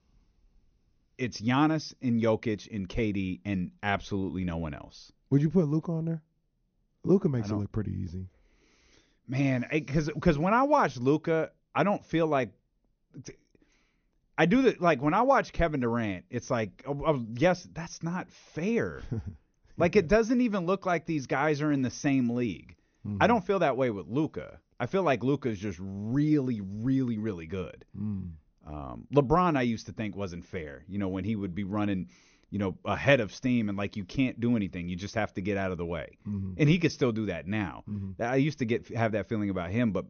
it's Giannis and Jokic and KD and absolutely no one else. Would you put Luca on there? Luca makes it look pretty easy, man. Because when I watch Luca, I don't feel like I do the like when I watch Kevin Durant. It's like oh, oh, yes, that's not fair. like it doesn't even look like these guys are in the same league mm-hmm. i don't feel that way with luca i feel like luca is just really really really good mm. um, lebron i used to think wasn't fair you know when he would be running you know ahead of steam and like you can't do anything you just have to get out of the way mm-hmm. and he could still do that now mm-hmm. i used to get have that feeling about him but